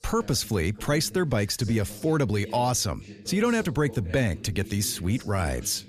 purposefully priced their bikes to be affordably awesome, so you don't have to break the bank to get these sweet rides.